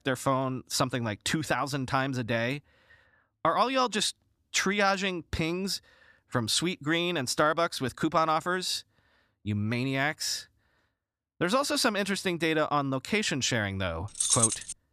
their phone something like 2,000 times a day. Are all y'all just triaging pings from Sweet Green and Starbucks with coupon offers? You maniacs. There's also some interesting data on location sharing, though. Quote